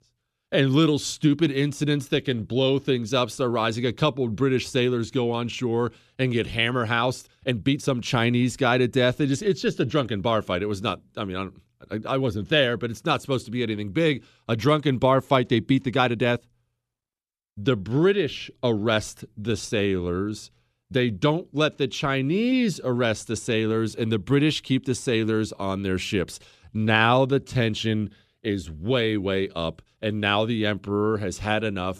And little stupid incidents that can blow things up start rising. A couple of British sailors go on shore and get hammer housed. And beat some Chinese guy to death. It's just a drunken bar fight. It was not, I mean, I wasn't there, but it's not supposed to be anything big. A drunken bar fight, they beat the guy to death. The British arrest the sailors. They don't let the Chinese arrest the sailors, and the British keep the sailors on their ships. Now the tension is way, way up. And now the emperor has had